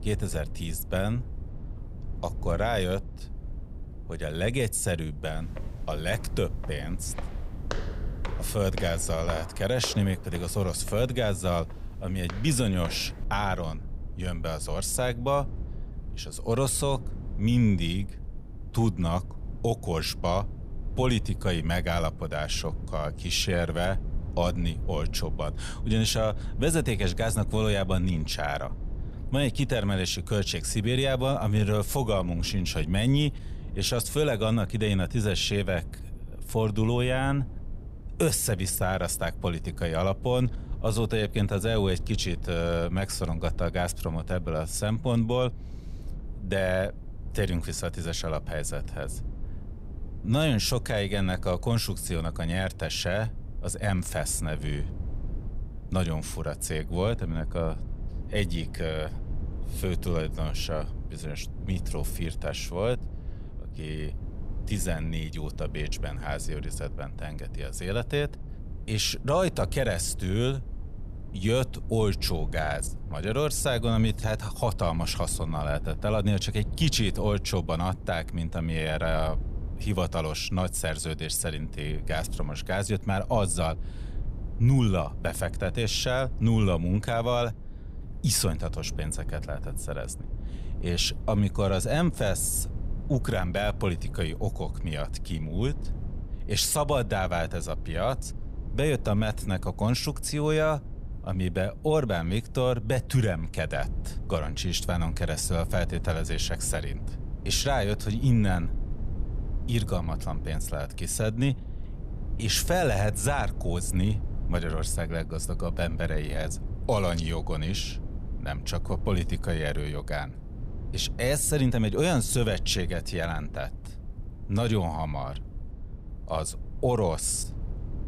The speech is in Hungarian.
2010-ben, akkor rájött, hogy a legegyszerűbben a legtöbb pénzt a földgázzal lehet keresni, még pedig az orosz földgázzal, ami egy bizonyos áron jön be az országba, és az oroszok mindig tudnak okosba politikai megállapodásokkal kísérve adni olcsóbban. Ugyanis a vezetékes gáznak valójában nincs ára. Ma egy kitermelési költség Szibériában, amiről fogalmunk sincs, hogy mennyi, és azt főleg annak idején a tízes évek fordulóján össze-vissza politikai alapon. Azóta egyébként az EU egy kicsit megszorongatta a gázpromot ebből a szempontból, de térjünk vissza a tízes alaphelyzethez. Nagyon sokáig ennek a konstrukciónak a nyertese az MFES nevű nagyon fura cég volt, aminek a egyik főtulajdonosa bizonyos Mitro Firtes volt, aki 14 óta Bécsben házi tengeti az életét, és rajta keresztül jött olcsó gáz Magyarországon, amit hát hatalmas haszonnal lehetett eladni, hogy csak egy kicsit olcsóban adták, mint ami erre a hivatalos nagy szerződés szerinti gázpromos gáz jött, már azzal nulla befektetéssel, nulla munkával, iszonytatos pénzeket lehetett szerezni. És amikor az MFESZ ukrán belpolitikai okok miatt kimúlt, és szabaddá vált ez a piac, bejött a metnek a konstrukciója, amibe Orbán Viktor betüremkedett Garancsi Istvánon keresztül a feltételezések szerint. És rájött, hogy innen irgalmatlan pénzt lehet kiszedni, és fel lehet zárkózni Magyarország leggazdagabb embereihez, alanyi jogon is, nem csak a politikai erőjogán. És ez szerintem egy olyan szövetséget jelentett, nagyon hamar, az orosz,